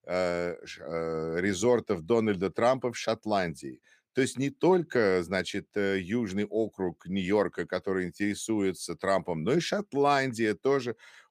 э, э, резортов Дональда Трампа в Шотландии. То есть не только, значит, южный округ Нью-Йорка, который интересуется Трампом, но и Шотландия тоже